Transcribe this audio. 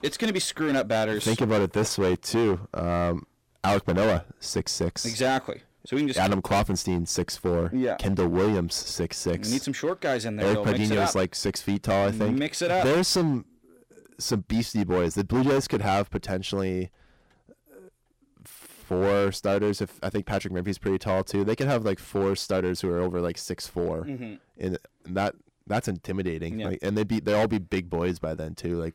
it's going to be screwing up batters. Think about it this way too: um, Alec Manoa six six exactly. So we can just Adam Klopfenstein, six four. Yeah. Kendall Williams, 6'6". six. six. We need some short guys in there. Eric though. Pardino Mix is like six feet tall, I think. Mix it up. There's some, some beastie boys. The Blue Jays could have potentially four starters. If I think Patrick Murphy pretty tall too, they could have like four starters who are over like six four. Mm-hmm. And that that's intimidating. Yeah. Like, and they be they all be big boys by then too.